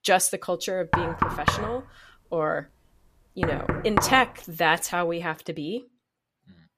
just the culture of being professional, or you know, in tech that's how we have to be,